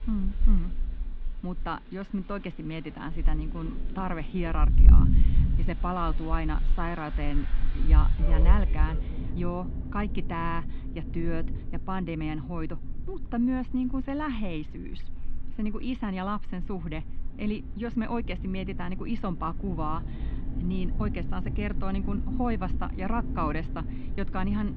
Mm, mm, mm. Mutta jos me oikeasti mietitään sitä niin kuin tarvehierarkiaa, niin se palautuu aina sairauteen ja, ja nälkään. Joo, kaikki tämä ja työt ja pandemian hoito, mutta myös niin kuin se läheisyys, se niin kuin isän ja lapsen suhde. Eli jos me oikeasti mietitään niin kuin isompaa kuvaa, niin oikeastaan se kertoo niin kuin hoivasta ja rakkaudesta, jotka on ihan